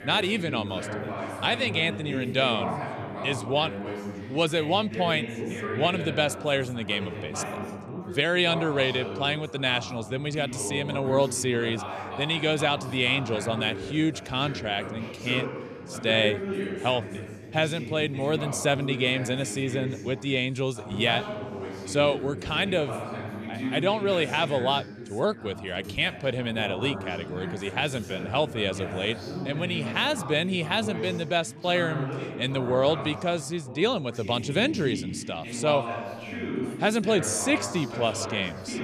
not even almost elite. I think Anthony Rendon is one was at one point one of the best players in the game of baseball. Very underrated playing with the Nationals. Then we got to see him in a World Series. Then he goes out to the Angels on that huge contract and can't stay healthy. Hasn't played more than 70 games in a season with the Angels yet. So we're kind of, I, I don't really have a lot to work with here. I can't put him in that elite category because he hasn't been healthy as of late. And when he has been, he hasn't been the best player in, in the world because he's dealing with a bunch of injuries and stuff. So Hasn't played sixty plus games